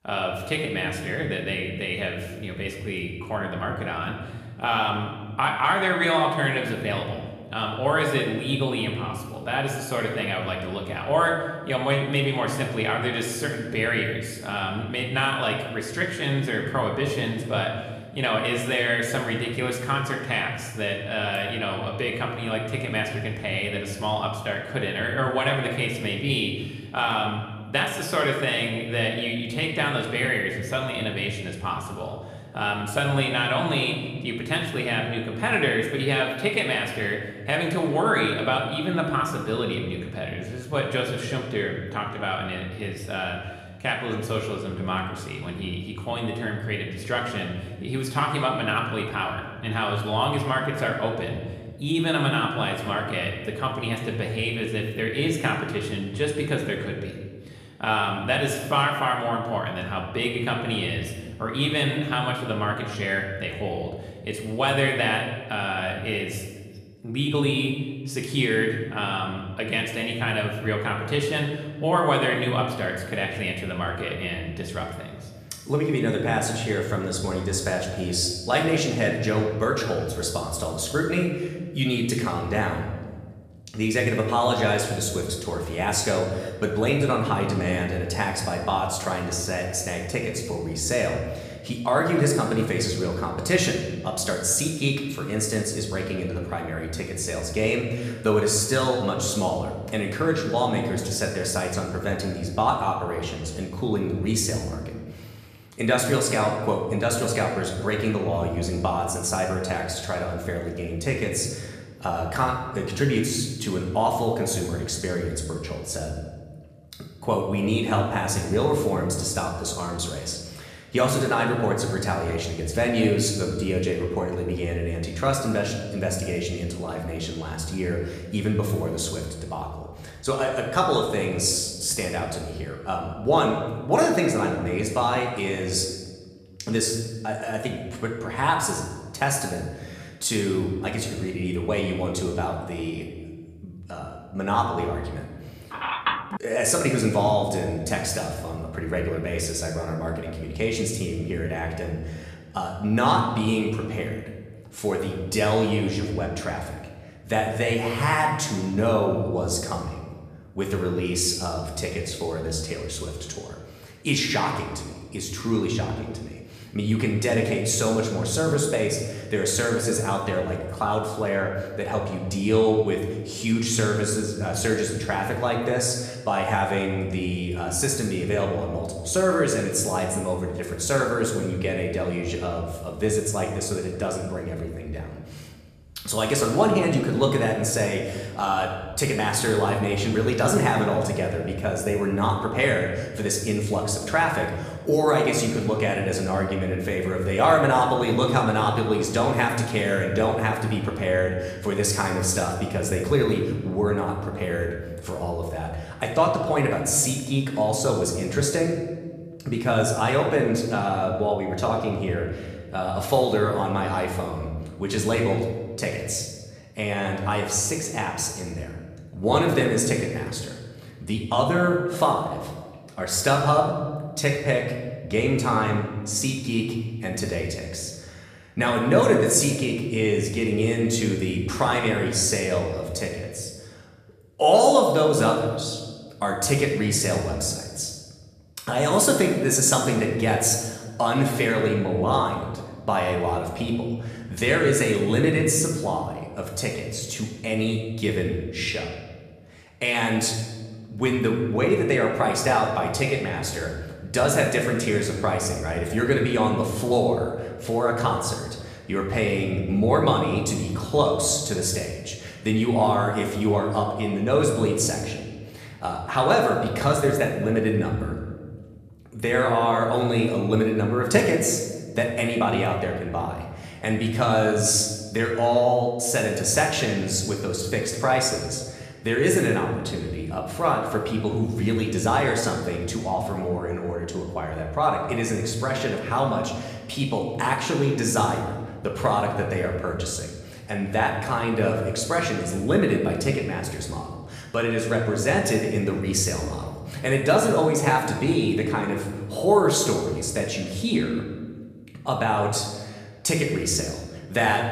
of Ticketmaster that they, they have, you know, basically cornered the market on? Um, are, are there real alternatives available? Um, or is it legally impossible? That is the sort of thing I would like to look at. Or, you know, maybe more simply, are there just certain barriers? Um, not like restrictions or prohibitions, but, you know, is there some ridiculous concert tax that, uh, you know, a big company like Ticketmaster can pay that a small upstart couldn't, or, or whatever the case may be? Um, that's the sort of thing that you, you take down those barriers, and suddenly innovation is possible. Um, and suddenly, not only do you potentially have new competitors, but you have Ticketmaster having to worry about even the possibility of new competitors. This is what Joseph Schumpeter talked about in his uh, Capitalism, Socialism, Democracy when he, he coined the term creative destruction. He was talking about monopoly power and how, as long as markets are open, even a monopolized market, the company has to behave as if there is competition just because there could be. Um, that is far, far more important than how big a company is or even how much of the market share they hold. It's whether that uh, is legally secured um, against any kind of real competition or whether new upstarts could actually enter the market and disrupt things. Let me give you another passage here from this morning dispatch piece. Live Nation head Joe Birchhold's response to all the scrutiny you need to calm down. The executive apologized for the Swift tour fiasco, but blamed it on high demand and attacks by bots trying to set, snag tickets for resale. He argued his company faces real competition. Upstart SeatGeek, for instance, is breaking into the primary ticket sales game, though it is still much smaller. And encouraged lawmakers to set their sights on preventing these bot operations and cooling the resale market. Industrial scalp quote industrial scalpers breaking the law using bots and cyber attacks to try to unfairly gain tickets. Uh, con- uh, contributes to an awful consumer experience, Birchhold said. Quote, we need help passing real reforms to stop this arms race. He also denied reports of retaliation against venues, though the DOJ reportedly began an antitrust invest- investigation into Live Nation last year, even before the Swift debacle. So a, a couple of things stand out to me here. Um, one, one of the things that I'm amazed by is this, I, I think, but p- perhaps as a Testament to, I guess you could read it either way you want to about the uh, monopoly argument. As somebody who's involved in tech stuff on a pretty regular basis, I run our marketing communications team here at Acton, uh, not being prepared for the deluge of web traffic that they had to know was coming with the release of tickets for this taylor swift tour is shocking to me is truly shocking to me i mean you can dedicate so much more server space there are services out there like cloudflare that help you deal with huge services uh, surges in traffic like this by having the uh, system be available on multiple servers and it slides them over to different servers when you get a deluge of, of visits like this so that it doesn't bring everything down so, I guess on one hand, you could look at that and say uh, Ticketmaster Live Nation really doesn't have it all together because they were not prepared for this influx of traffic. Or I guess you could look at it as an argument in favor of they are a monopoly. Look how monopolies don't have to care and don't have to be prepared for this kind of stuff because they clearly were not prepared for all of that. I thought the point about SeatGeek also was interesting because I opened uh, while we were talking here uh, a folder on my iPhone which is labeled. Tickets, and I have six apps in there. One of them is Ticketmaster. The other five are StubHub, TickPick, GameTime, SeatGeek, and TodayTix. Now, it noted that SeatGeek is getting into the primary sale of tickets. All of those others are ticket resale websites. And I also think that this is something that gets. Unfairly maligned by a lot of people. There is a limited supply of tickets to any given show. And when the way that they are priced out by Ticketmaster does have different tiers of pricing, right? If you're going to be on the floor for a concert, you're paying more money to be close to the stage than you are if you are up in the nosebleed section. Uh, however, because there's that limited number, there are only a limited number of tickets that anybody out there can buy. And because they're all set into sections with those fixed prices. There isn't an opportunity up front for people who really desire something to offer more in order to acquire that product. It is an expression of how much people actually desire the product that they are purchasing. And that kind of expression is limited by Ticketmaster's model, but it is represented in the resale model. And it doesn't always have to be the kind of horror stories that you hear about. Ticket resale that